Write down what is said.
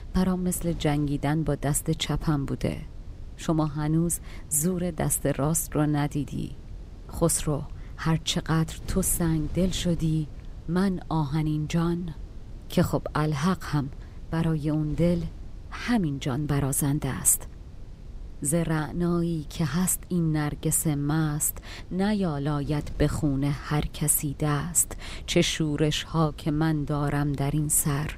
برام مثل جنگیدن با دست چپم بوده شما هنوز زور دست راست رو ندیدی خسرو هر چقدر تو سنگ دل شدی من آهنین جان که خب الحق هم برای اون دل همین جان برازنده است زرعنایی رعنایی که هست این نرگس مست نیالاید به خونه هر کسی دست چه شورش ها که من دارم در این سر